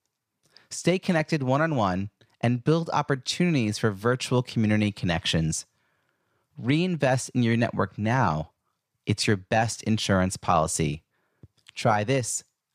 Stay connected one on one and build opportunities for virtual community connections. Reinvest in your network now, it's your best insurance policy. Try this